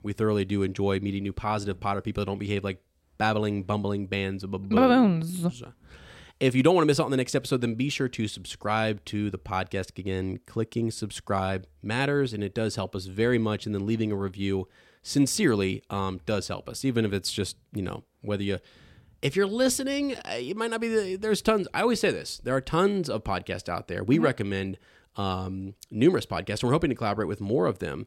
We thoroughly do enjoy meeting new positive Potter people that don't behave like babbling, bumbling bands of b- b- baboons. If you don't want to miss out on the next episode, then be sure to subscribe to the podcast again. Clicking subscribe matters, and it does help us very much. And then leaving a review sincerely um, does help us, even if it's just you know whether you. If you're listening, you might not be the, there's tons I always say this there are tons of podcasts out there. We mm-hmm. recommend um, numerous podcasts. We're hoping to collaborate with more of them